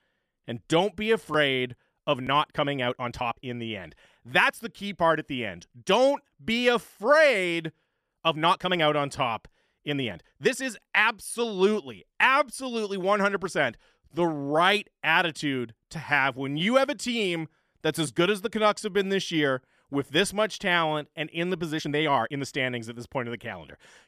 And don't be afraid of not coming out on top in the end. That's the key part at the end. Don't be afraid of not coming out on top in the end. This is absolutely, absolutely 100% the right attitude to have when you have a team that's as good as the Canucks have been this year with this much talent and in the position they are in the standings at this point of the calendar.